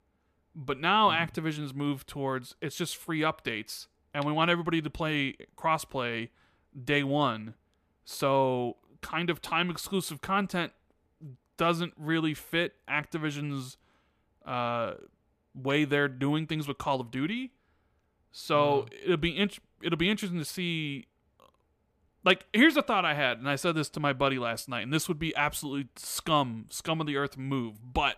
But now mm. Activision's moved towards it's just free updates. And we want everybody to play crossplay day one, so kind of time exclusive content doesn't really fit Activision's uh, way they're doing things with Call of Duty. So oh. it'll be int- it'll be interesting to see. Like, here's a thought I had, and I said this to my buddy last night, and this would be absolutely scum, scum of the earth move. But,